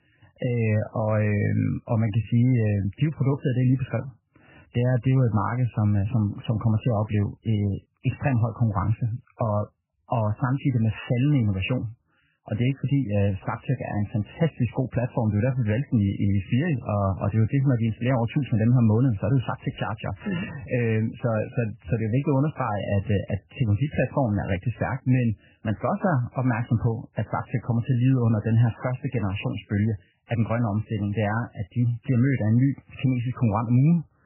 Øh, og, øh, og man kan sige, øh, de produkter, det er lige beskrevet, det, det er jo et marked, som, som, som kommer til at opleve øh, ekstrem høj konkurrence, og, og samtidig med faldende innovation. Og det er ikke fordi, at uh, er en fantastisk god platform. Det er jo derfor, vi valgte den i, i SPIRI, og, og det er jo det, når de installerer over tusind af dem her måneden, så er det jo Subtech-charger. Mm. Uh, så, så, så det er jo vigtigt at understrege, at, uh, at teknologiplatformen er rigtig stærk. Men man skal også være opmærksom på, at Subtech kommer til at lide under den her første generationsbølge af den grønne omstilling. Det er, at de bliver mødt af en ny kinesisk konkurrent, om ugen,